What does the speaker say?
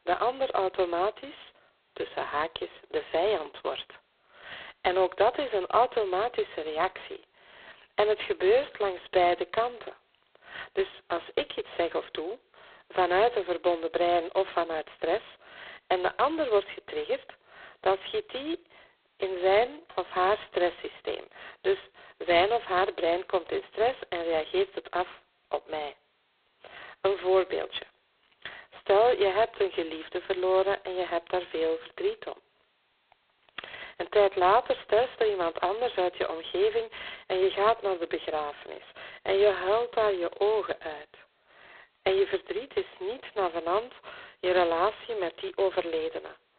de ander automatisch, tussen haakjes, de vijand wordt. En ook dat is een automatische reactie. En het gebeurt langs beide kanten. Dus als ik iets zeg of doe, vanuit een verbonden brein of vanuit stress, en de ander wordt getriggerd, dan schiet die. In zijn of haar stresssysteem. Dus zijn of haar brein komt in stress en reageert het af op mij. Een voorbeeldje. Stel je hebt een geliefde verloren en je hebt daar veel verdriet om. Een tijd later sterft er iemand anders uit je omgeving en je gaat naar de begrafenis en je huilt daar je ogen uit. En je verdriet is niet navenant je relatie met die overledene.